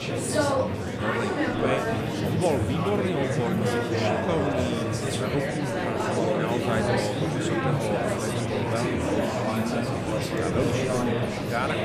Hornej Krupej, on bol výborný odborník, šikovný, ruky mu pracovali naozaj do, do vysokého veku, bol veľmi produktívny a veľmi šikovný košikár,